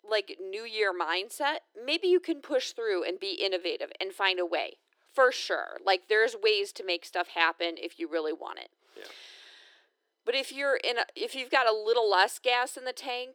like new year mindset maybe you can push through and be innovative and find a way for sure, like there's ways to make stuff happen if you really want it. Yeah. But if you're in, a, if you've got a little less gas in the